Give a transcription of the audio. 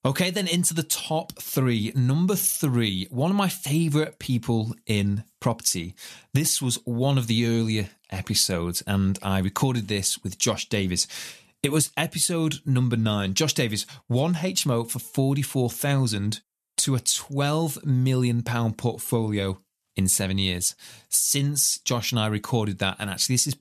Okay, then into the top three. Number three, one of my favorite people in property. This was one of the earlier episodes, and I recorded this with Josh Davis. It was episode number nine. Josh Davis, one HMO for 44,000 to a 12 million pound portfolio. In seven years since Josh and I recorded that. And actually, this is